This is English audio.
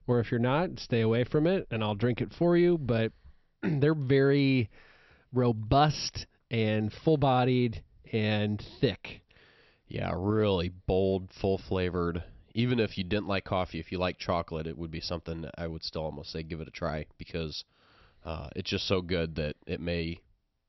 or if you're not, stay away from it, and I'll drink it for you. But they're very robust and full-bodied and thick. Yeah, really bold, full-flavored. Even if you didn't like coffee, if you like chocolate, it would be something I would still almost say give it a try because uh, it's just so good that it may